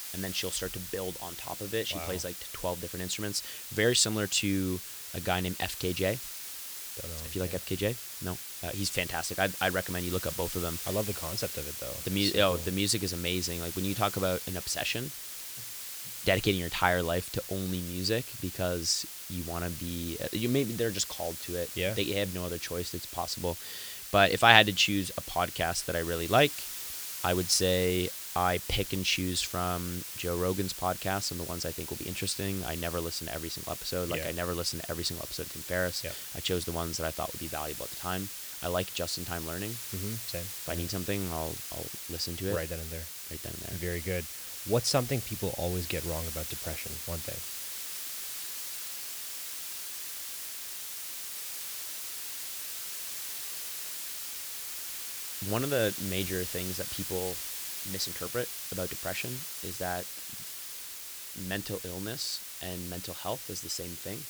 and then she'll start to build on top of it. She wow. plays like 12 different instruments, very similar to a guy named FKJ. Don't know. If you yeah. like FKJ? No. Uh, he's fantastic. I I recommend you look up both of them. I love the concept of it though. The mu- so. oh, the music is amazing. Like when you talk about an obsession, dedicating your entire life to only music because you want to be you maybe they're just called to it yeah they have no other choice it's possible but if i had to choose a podcast that i really like i would say i pick and choose from joe rogan's podcast and the ones i think will be interesting i never listen to every single episode like yeah. i never listen to every single episode of tim ferriss yep. i chose the ones that i thought would be valuable at the time i like just-in-time learning mm-hmm. same if yeah. i need something I'll i'll listen to it right then and there Right then and there. Very good. What's something people always get wrong about depression? One thing. One of the major things that people misinterpret about depression is that mental illness and mental health is the same thing.